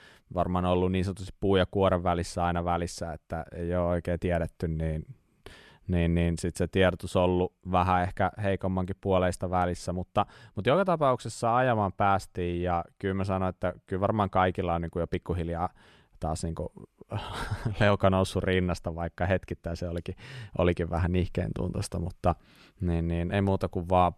varmaan ollut niin sanotusti puu- ja kuoren välissä aina välissä, että ei ole oikein tiedetty, niin, niin, niin. se tiedotus on ollut vähän ehkä heikommankin puoleista välissä. Mutta, mutta joka tapauksessa ajamaan päästiin ja kyllä mä sanoin, että kyllä varmaan kaikilla on niin kuin jo pikkuhiljaa taas niin kuin leuka rinnasta, vaikka hetkittäin se olikin, olikin vähän ihkeen tuntosta, mutta niin, niin, ei muuta kuin vaan